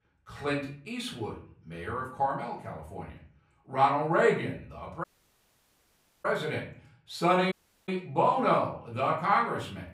Clint Eastwood, mayor of Carmel, California, Ronald Reagan, the president, Sonny Bono, the congressman,